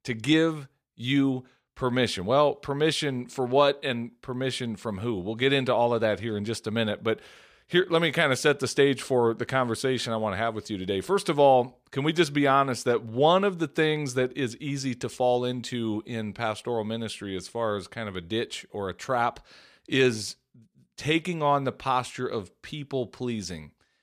to give you permission. Well, permission for what and permission from who? We'll get into all of that here in just a minute. But here, let me kind of set the stage for the conversation I want to have with you today. First of all, can we just be honest that one of the things that is easy to fall into in pastoral ministry, as far as kind of a ditch or a trap, is taking on the posture of people pleasing